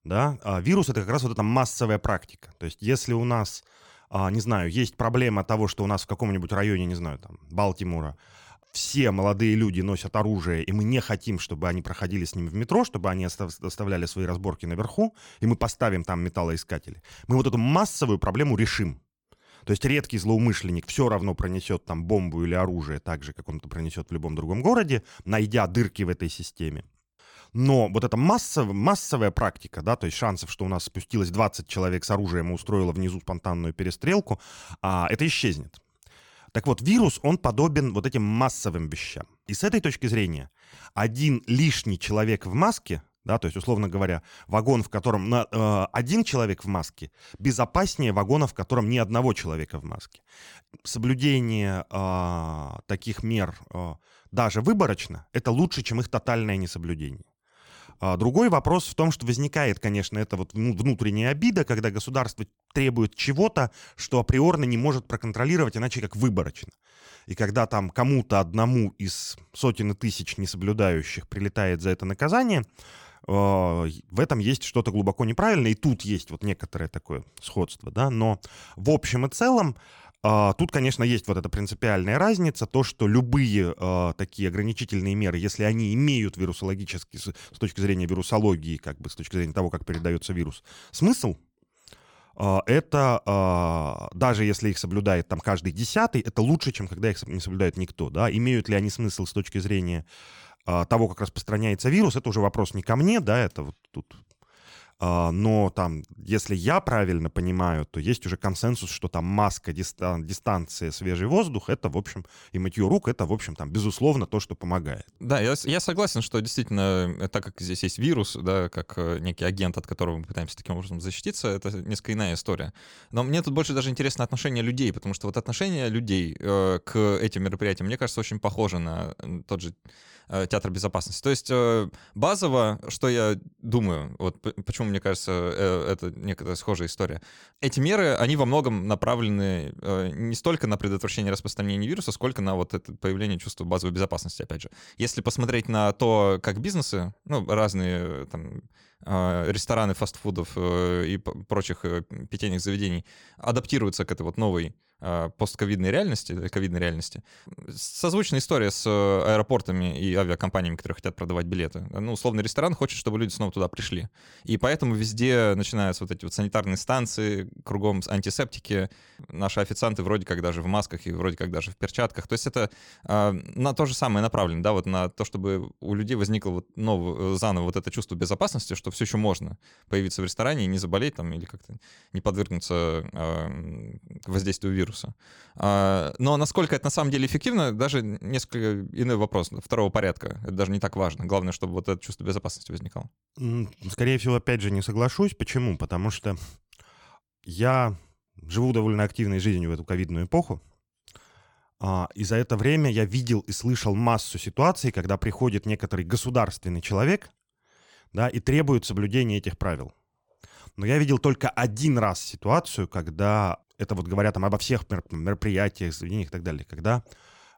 да, вирус это как раз вот эта массовая практика, то есть если у нас, не знаю, есть проблема того, что у нас в каком-нибудь районе, не знаю, там, Балтимора, все молодые люди носят оружие, и мы не хотим, чтобы они проходили с ним в метро, чтобы они оставляли свои разборки наверху, и мы поставим там металлоискатели, мы вот эту массовую проблему решим. То есть редкий злоумышленник все равно пронесет там бомбу или оружие, так же, как он это пронесет в любом другом городе, найдя дырки в этой системе. Но вот эта массовая практика, да, то есть шансов, что у нас спустилось 20 человек с оружием и устроило внизу спонтанную перестрелку, это исчезнет. Так вот, вирус, он подобен вот этим массовым вещам. И с этой точки зрения один лишний человек в маске, да, то есть условно говоря, вагон, в котором на, э, один человек в маске, безопаснее вагона, в котором ни одного человека в маске. Соблюдение э, таких мер, э, даже выборочно, это лучше, чем их тотальное несоблюдение. А другой вопрос в том, что возникает, конечно, это вот внутренняя обида, когда государство требует чего-то, что априорно не может проконтролировать, иначе как выборочно. И когда там кому-то одному из сотен и тысяч несоблюдающих прилетает за это наказание в этом есть что-то глубоко неправильное, и тут есть вот некоторое такое сходство, да, но в общем и целом тут, конечно, есть вот эта принципиальная разница, то, что любые такие ограничительные меры, если они имеют вирусологический, с точки зрения вирусологии, как бы с точки зрения того, как передается вирус, смысл, Uh, это uh, даже если их соблюдает там каждый десятый, это лучше, чем когда их не соблюдает никто. Да? Имеют ли они смысл с точки зрения uh, того, как распространяется вирус, это уже вопрос не ко мне, да, это вот тут но там, если я правильно понимаю, то есть уже консенсус, что там маска, дистанция, свежий воздух, это, в общем, и мытье рук, это, в общем, там, безусловно, то, что помогает. Да, я, я согласен, что действительно так как здесь есть вирус, да, как некий агент, от которого мы пытаемся таким образом защититься, это несколько иная история. Но мне тут больше даже интересно отношение людей, потому что вот отношение людей к этим мероприятиям, мне кажется, очень похоже на тот же театр безопасности. То есть базово, что я думаю, вот почему мне кажется, это некая схожая история. Эти меры, они во многом направлены не столько на предотвращение распространения вируса, сколько на вот это появление чувства базовой безопасности, опять же. Если посмотреть на то, как бизнесы, ну, разные там рестораны, фастфудов и прочих питейных заведений адаптируются к этой вот новой постковидной реальности, ковидной реальности. Созвучная история с аэропортами и авиакомпаниями, которые хотят продавать билеты. Ну, условно, ресторан хочет, чтобы люди снова туда пришли. И поэтому везде начинаются вот эти вот санитарные станции, кругом антисептики, наши официанты вроде как даже в масках и вроде как даже в перчатках. То есть это а, на то же самое направлено, да, вот на то, чтобы у людей возникло вот новое, заново вот это чувство безопасности, что все еще можно появиться в ресторане и не заболеть там или как-то не подвергнуться а, воздействию вируса. Но насколько это на самом деле эффективно, даже несколько иной вопрос, второго порядка. Это даже не так важно. Главное, чтобы вот это чувство безопасности возникало. Скорее всего, опять же, не соглашусь. Почему? Потому что я живу довольно активной жизнью в эту ковидную эпоху, и за это время я видел и слышал массу ситуаций, когда приходит некоторый государственный человек да, и требует соблюдения этих правил. Но я видел только один раз ситуацию, когда это вот говоря там, обо всех мероприятиях, заведениях и так далее, когда